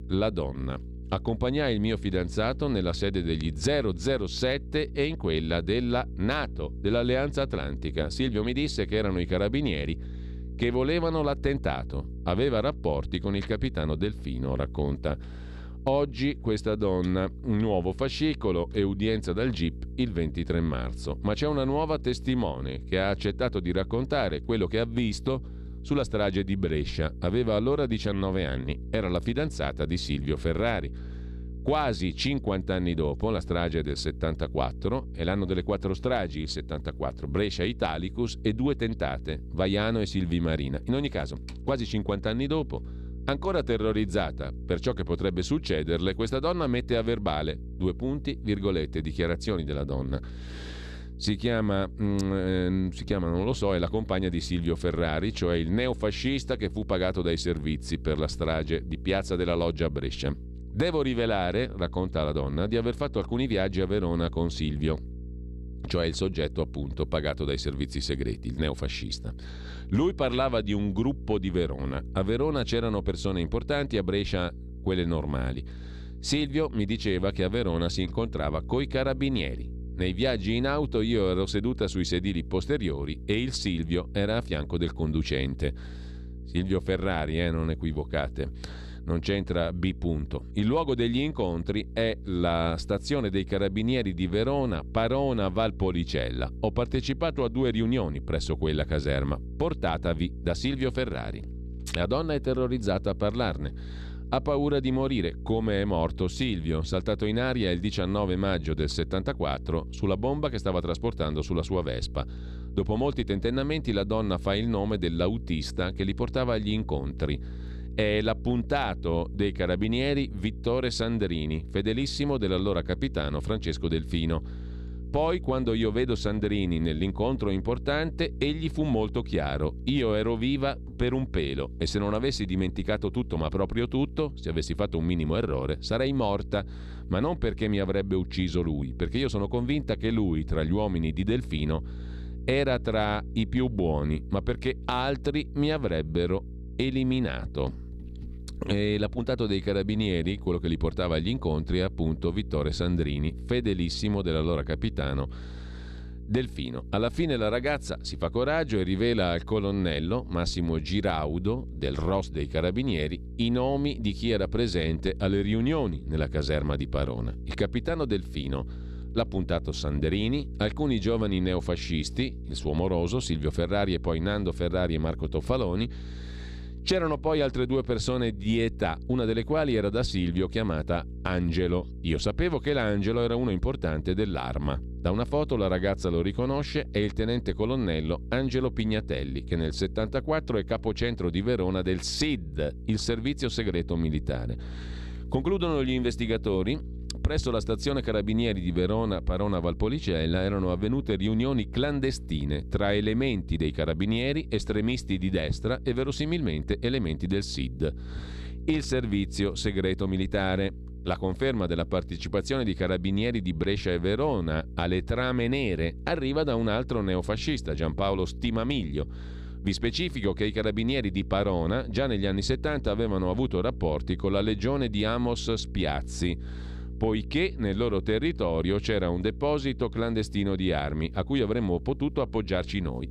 la donna. Accompagnai il mio fidanzato nella sede degli 007 e in quella della NATO, dell'Alleanza Atlantica. Silvio mi disse che erano i carabinieri che volevano l'attentato. Aveva rapporti con il capitano Delfino, racconta. Oggi questa donna, un nuovo fascicolo e udienza dal GIP il 23 marzo. Ma c'è una nuova testimone che ha accettato di raccontare quello che ha visto sulla strage di Brescia. Aveva allora 19 anni, era la fidanzata di Silvio Ferrari. Quasi 50 anni dopo la strage del 74, è l'anno delle quattro stragi il 74, Brescia Italicus e due tentate, Vaiano e Silvi Marina. In ogni caso, quasi 50 anni dopo... Ancora terrorizzata per ciò che potrebbe succederle, questa donna mette a verbale due punti, virgolette, dichiarazioni della donna. Si chiama, mm, si chiama, non lo so, è la compagna di Silvio Ferrari, cioè il neofascista che fu pagato dai servizi per la strage di Piazza della Loggia a Brescia. Devo rivelare, racconta la donna, di aver fatto alcuni viaggi a Verona con Silvio cioè il soggetto appunto pagato dai servizi segreti, il neofascista. Lui parlava di un gruppo di Verona. A Verona c'erano persone importanti, a Brescia quelle normali. Silvio mi diceva che a Verona si incontrava coi carabinieri. Nei viaggi in auto io ero seduta sui sedili posteriori e il Silvio era a fianco del conducente. Silvio Ferrari, eh, non equivocate, non c'entra B punto. Il luogo degli incontri è la stazione dei Carabinieri di Verona, Parona-Valpolicella. Ho partecipato a due riunioni presso quella caserma, portatavi da Silvio Ferrari. La donna è terrorizzata a parlarne. Ha paura di morire, come è morto Silvio, saltato in aria il 19 maggio del 74 sulla bomba che stava trasportando sulla sua Vespa. Dopo molti tentennamenti la donna fa il nome dell'autista che li portava agli incontri. È l'appuntato dei Carabinieri Vittore Sanderini, fedelissimo dell'allora capitano Francesco Delfino. Poi quando io vedo Sandrini nell'incontro importante, egli fu molto chiaro, io ero viva per un pelo e se non avessi dimenticato tutto, ma proprio tutto, se avessi fatto un minimo errore, sarei morta, ma non perché mi avrebbe ucciso lui, perché io sono convinta che lui, tra gli uomini di Delfino, era tra i più buoni, ma perché altri mi avrebbero eliminato e l'appuntato dei Carabinieri quello che li portava agli incontri è appunto Vittore Sandrini fedelissimo dell'allora capitano Delfino alla fine la ragazza si fa coraggio e rivela al colonnello Massimo Giraudo del ROS dei Carabinieri i nomi di chi era presente alle riunioni nella caserma di Parona il capitano Delfino l'appuntato Sandrini alcuni giovani neofascisti il suo moroso Silvio Ferrari e poi Nando Ferrari e Marco Toffaloni C'erano poi altre due persone di età, una delle quali era da Silvio chiamata Angelo. Io sapevo che l'Angelo era uno importante dell'arma. Da una foto la ragazza lo riconosce, è il tenente colonnello Angelo Pignatelli che nel 74 è capocentro di Verona del SID, il servizio segreto militare. Concludono gli investigatori presso la stazione Carabinieri di Verona Parona Valpolicella erano avvenute riunioni clandestine tra elementi dei Carabinieri, estremisti di destra e verosimilmente elementi del SID il servizio segreto militare la conferma della partecipazione di Carabinieri di Brescia e Verona alle trame nere arriva da un altro neofascista, Giampaolo Stimamiglio vi specifico che i Carabinieri di Parona già negli anni 70 avevano avuto rapporti con la legione di Amos Spiazzi Poiché nel loro territorio c'era un deposito clandestino di armi a cui avremmo potuto appoggiarci noi,